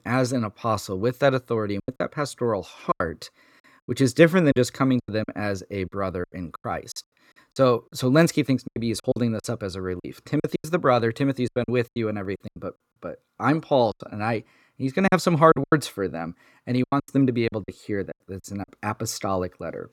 as an apostle with that authority and with that pastoral heart, which is different than just coming to them as a brother in Christ so, so Lenski thinks maybe he's holding this up as a relief timothy's the brother timothy's been with you and everything but, but i'm paul's and i he's going to have some hard words for them and he wants them to be able to hear that it's an apostolic letter